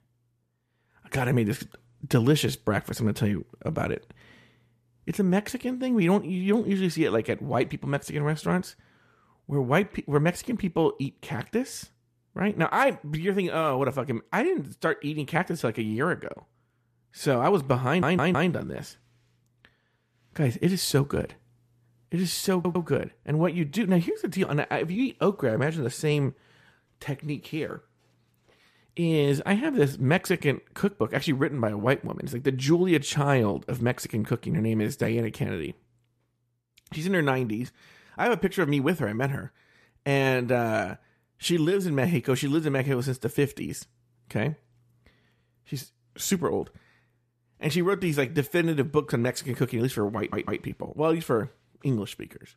god i made this delicious breakfast i'm going to tell you about it it's a mexican thing we don't, you don't usually see it like at white people mexican restaurants where white, pe- where Mexican people eat cactus, right now I you're thinking oh what a fucking I didn't start eating cactus like a year ago, so I was behind on this. Guys, it is so good, it is so good. And what you do now? Here's the deal. And if you eat okra, I imagine the same technique here. Is I have this Mexican cookbook actually written by a white woman. It's like the Julia Child of Mexican cooking. Her name is Diana Kennedy. She's in her 90s. I have a picture of me with her. I met her. And uh, she lives in Mexico. She lives in Mexico since the fifties. Okay, she's super old, and she wrote these like definitive books on Mexican cooking, at least for white people. Well, at least for English speakers.